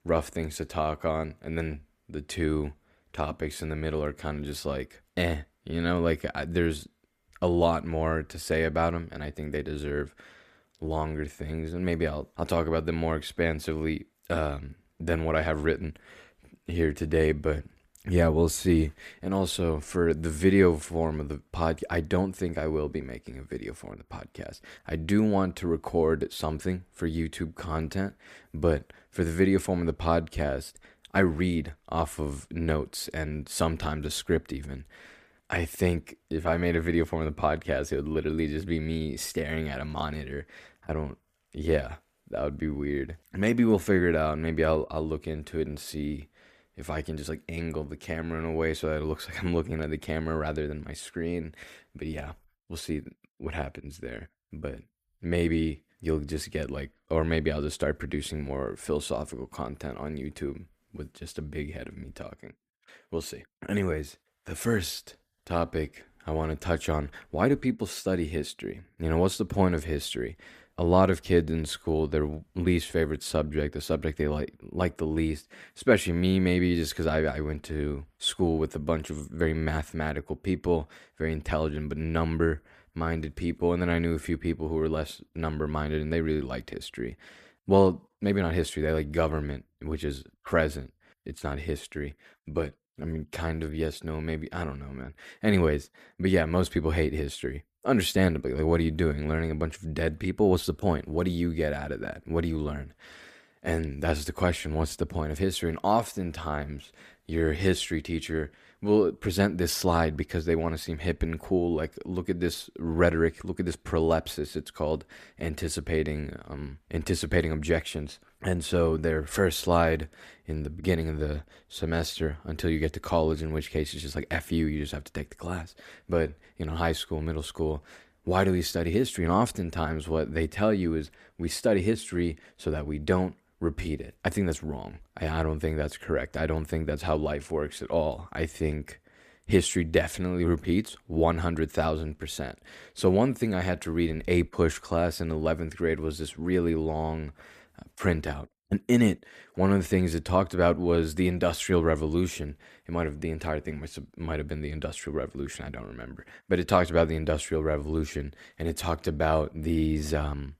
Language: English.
rough things to talk on, and then the two topics in the middle are kind of just like eh you know like I, there's a lot more to say about them and i think they deserve longer things and maybe i'll i'll talk about them more expansively um than what i have written here today but yeah we'll see and also for the video form of the pod i don't think i will be making a video form of the podcast i do want to record something for youtube content but for the video form of the podcast i read off of notes and sometimes a script even I think if I made a video for the podcast, it would literally just be me staring at a monitor. I don't, yeah, that would be weird. Maybe we'll figure it out. Maybe I'll, I'll look into it and see if I can just like angle the camera in a way so that it looks like I'm looking at the camera rather than my screen. But yeah, we'll see what happens there. But maybe you'll just get like, or maybe I'll just start producing more philosophical content on YouTube with just a big head of me talking. We'll see. Anyways, the first. Topic I wanna to touch on. Why do people study history? You know, what's the point of history? A lot of kids in school, their least favorite subject, the subject they like like the least, especially me, maybe, just cause I I went to school with a bunch of very mathematical people, very intelligent but number minded people. And then I knew a few people who were less number minded and they really liked history. Well, maybe not history, they like government, which is present. It's not history, but i mean kind of yes no maybe i don't know man anyways but yeah most people hate history understandably like what are you doing learning a bunch of dead people what's the point what do you get out of that what do you learn and that's the question what's the point of history and oftentimes your history teacher will present this slide because they want to seem hip and cool like look at this rhetoric look at this prolepsis it's called anticipating um, anticipating objections and so their first slide in the beginning of the semester until you get to college, in which case it's just like f you, you just have to take the class. But you know, high school, middle school, why do we study history? And oftentimes, what they tell you is we study history so that we don't repeat it. I think that's wrong. I don't think that's correct. I don't think that's how life works at all. I think history definitely repeats one hundred thousand percent. So one thing I had to read in a push class in eleventh grade was this really long. Uh, printout and in it one of the things it talked about was the industrial revolution it might have the entire thing might have, might have been the industrial revolution i don't remember but it talked about the industrial revolution and it talked about these um,